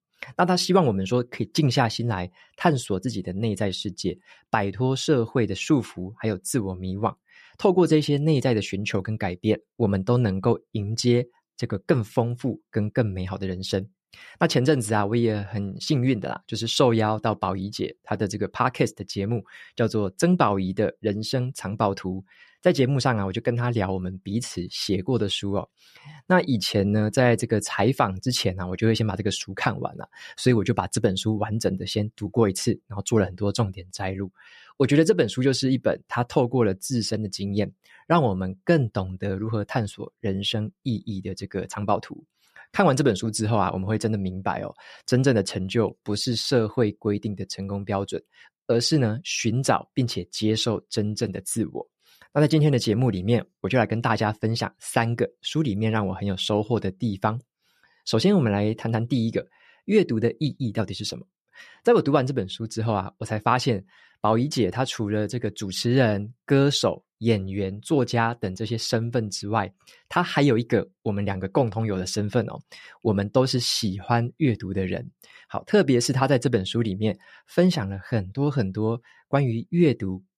。那他希望我们说，可以静下心来探索自己的内在世界，摆脱社会的束缚，还有自我迷惘。透过这些内在的寻求跟改变，我们都能够迎接这个更丰富跟更美好的人生。那前阵子啊，我也很幸运的啦，就是受邀到宝仪姐她的这个 podcast 的节目，叫做《曾宝仪的人生藏宝图》。在节目上啊，我就跟她聊我们彼此写过的书哦。那以前呢，在这个采访之前呢、啊，我就会先把这个书看完了，所以我就把这本书完整的先读过一次，然后做了很多重点摘录。我觉得这本书就是一本，她透过了自身的经验，让我们更懂得如何探索人生意义的这个藏宝图。看完这本书之后啊，我们会真的明白哦，真正的成就不是社会规定的成功标准，而是呢寻找并且接受真正的自我。那在今天的节目里面，我就来跟大家分享三个书里面让我很有收获的地方。首先，我们来谈谈第一个，阅读的意义到底是什么？在我读完这本书之后啊，我才发现宝仪姐她除了这个主持人、歌手。演员、作家等这些身份之外，他还有一个我们两个共同有的身份哦，我们都是喜欢阅读的人。好，特别是他在这本书里面分享了很多很多关于阅读